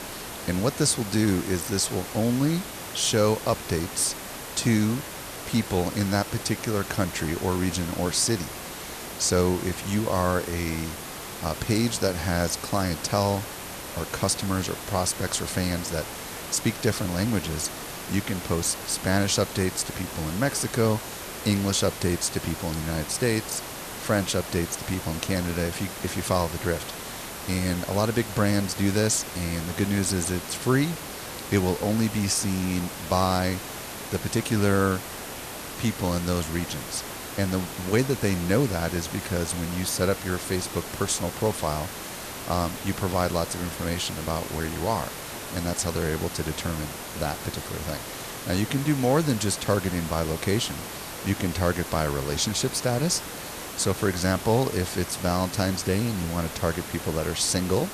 And what this will do is this will only show updates to people in that particular country or region or city so if you are a, a page that has clientele or customers or prospects or fans that speak different languages you can post spanish updates to people in mexico english updates to people in the united states french updates to people in canada if you if you follow the drift and a lot of big brands do this and the good news is it's free it will only be seen by the particular People in those regions. And the way that they know that is because when you set up your Facebook personal profile, um, you provide lots of information about where you are. And that's how they're able to determine that particular thing. Now, you can do more than just targeting by location, you can target by relationship status. So, for example, if it's Valentine's Day and you want to target people that are single,